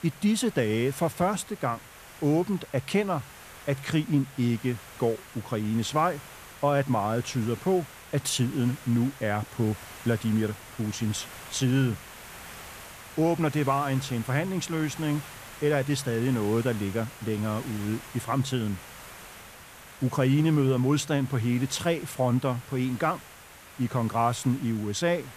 i disse dage for første gang åbent erkender, at krigen ikke går Ukraines vej, og at meget tyder på, at tiden nu er på Vladimir Putins side. Åbner det vejen til en forhandlingsløsning, eller er det stadig noget, der ligger længere ude i fremtiden? Ukraine møder modstand på hele tre fronter på én gang, i kongressen i USA,